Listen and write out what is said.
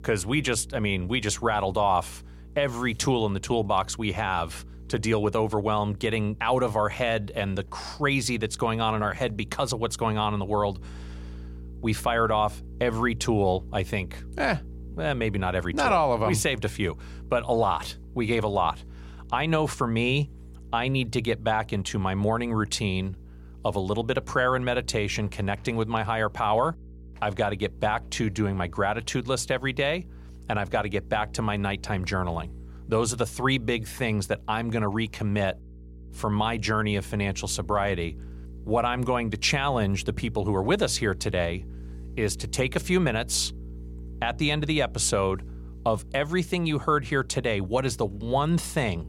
Because we just, I mean, we just rattled off every tool in the toolbox we have to deal with overwhelm, getting out of our head and the crazy that's going on in our head because of what's going on in the world. We fired off every tool, I think. Eh, Eh, maybe not every tool. Not all of them. We saved a few, but a lot. We gave a lot. I know for me, I need to get back into my morning routine of a little bit of prayer and meditation, connecting with my higher power. I've got to get back to doing my gratitude list every day, and I've got to get back to my nighttime journaling. Those are the three big things that I'm going to recommit for my journey of financial sobriety. What I'm going to challenge the people who are with us here today is to take a few minutes at the end of the episode of everything you heard here today, what is the one thing,